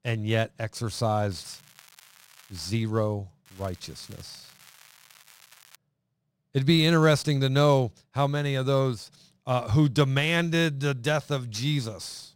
and yet exercised zero righteousness. It'd be interesting to know how many of those uh, who demanded the death of jesus